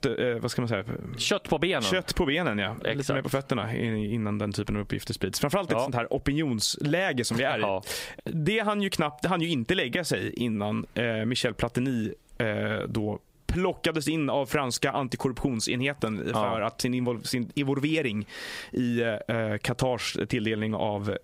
eh, vad ska man säga? Kött på benen. Kött på benen ja, Exakt. lite mer på fötterna innan den typen av uppgifter sprids. Framförallt ett ja. sånt här opinionsläge som vi är i. Ja. Det han ju knappt, han ju inte lägga sig innan eh, Michel Platini eh, då plockades in av franska antikorruptionsenheten ja. för att sin involvering i Katars tilldelning av VM